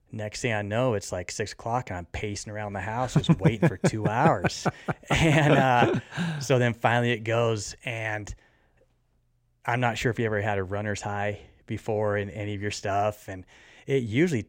next thing I know, it's like six o'clock and I'm pacing around the house just waiting for two hours. and uh, so then finally it goes. And I'm not sure if you ever had a runner's high before in any of your stuff. And it usually